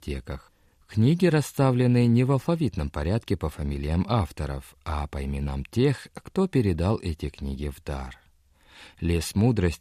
Книги расставлены не в алфавитном порядке по фамилиям авторов, а по именам тех, кто передал эти книги в дар. Лес